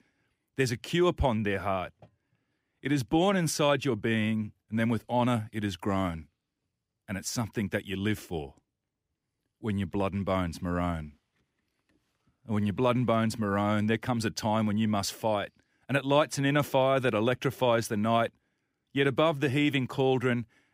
there's a cue upon their heart. It is born inside your being, and then with honour it is grown. And it's something that you live for when your blood and bones maroon. And when your blood and bones maroon, there comes a time when you must fight, and it lights an inner fire that electrifies the night. Yet above the heaving cauldron